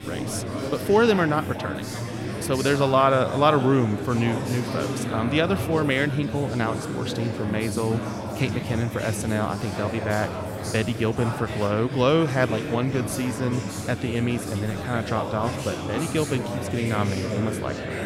race, but four of them are not returning, so there's a lot of a lot of room for new new folks. Um, the other four: Maren Hinkle and Alex Borstein for Maisel, Kate McKinnon for SNL. I think they'll be back. Betty Gilpin for Glow. Glow had like one good season at the Emmys, and then it kind of dropped off. But Betty Gilpin keeps getting nominated. They must like her.